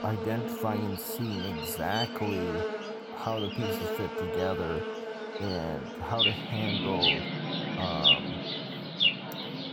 identifying and seeing exactly how the pieces fit together and how to handle. Um,